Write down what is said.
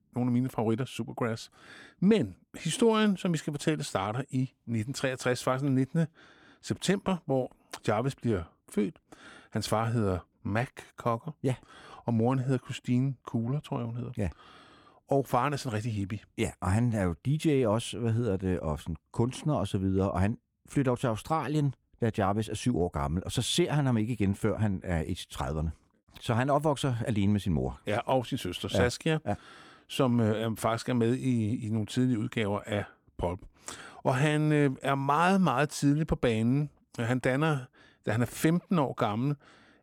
nogle af mine favoritter, Supergrass. Men historien, som vi skal fortælle, starter i 1963, faktisk den 19. september, hvor Jarvis bliver født. Hans far hedder Mac Cocker, ja. og moren hedder Christine Kugler, tror jeg hun hedder. Ja. Og faren er sådan rigtig hippie. Ja, og han er jo DJ også, hvad hedder det, og sådan kunstner og så videre. Og han flytter op til Australien, at Jarvis er syv år gammel, og så ser han ham ikke igen før han er i 30'erne. Så han opvokser alene med sin mor. Ja, og sin søster, Saskia, ja. Ja. som øh, faktisk er med i, i nogle tidlige udgaver af Pop. Og han øh, er meget, meget tidlig på banen, han danner, da han er 15 år gammel